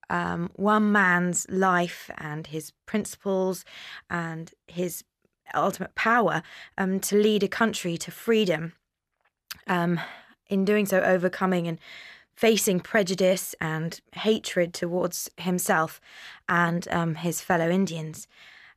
Um, one man's life and his principles and his ultimate power um, to lead a country to freedom. Um, in doing so, overcoming and facing prejudice and hatred towards himself and um, his fellow Indians.